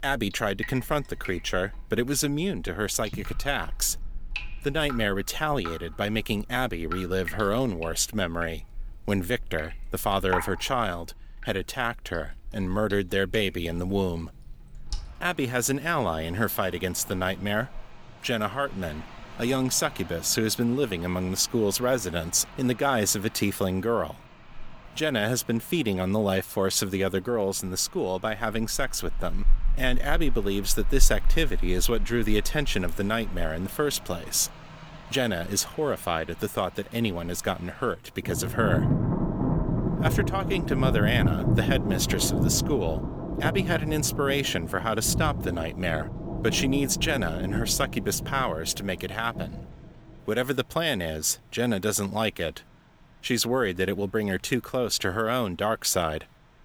Abby tried to confront the creature, but it was immune to her psychic attacks. The nightmare retaliated by making Abby relive her own worst memory. When Victor, the father of her child, had attacked her and murdered their baby in the womb. Abby has an ally in her fight against the nightmare Jenna Hartman, a young succubus who has been living among the school's residents in the guise of a tiefling girl. Jenna has been feeding on the life force of the other girls in the school by having sex with them, and Abby believes that this activity is what drew the attention of the nightmare in the first place. Jenna is horrified at the thought that anyone has gotten hurt because of her. After talking to Mother Anna, the headmistress of the school, Abby had an inspiration for how to stop the nightmare, but she needs Jenna and her succubus powers to make it happen. Whatever the plan is, Jenna doesn't like it; she's worried that it will bring her too close to her own dark side,